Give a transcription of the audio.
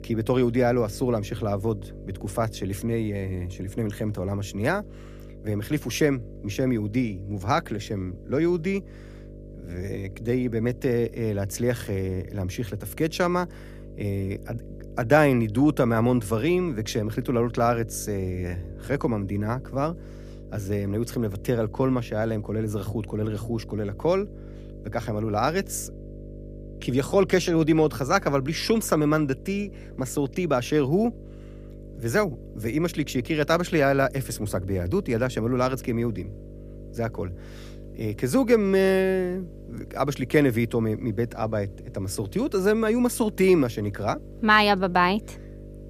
כי בתור יהודי היה לו אסור להמשיך לעבוד בתקופה שלפני, שלפני מלחמת העולם השנייה, והם החליפו שם משם יהודי מובהק לשם לא יהודי, וכדי באמת להצליח להמשיך לתפקד שם, עדיין נידו אותה מהמון דברים, וכשהם החליטו לעלות לארץ אחרי קום המדינה כבר, אז הם היו צריכים לוותר על כל מה שהיה להם, כולל אזרחות, כולל רכוש, כולל הכל, וככה הם עלו לארץ. כביכול קשר יהודי מאוד חזק, אבל בלי שום סממן דתי, מסורתי באשר הוא. וזהו. ואימא שלי, כשהיא הכירה את אבא שלי, היה לה אפס מושג ביהדות. היא ידעה שהם עלו לארץ כי הם יהודים. זה הכל. כזוג הם... אבא שלי כן הביא איתו מבית אבא את, את המסורתיות, אז הם היו מסורתיים, מה שנקרא. מה היה בבית?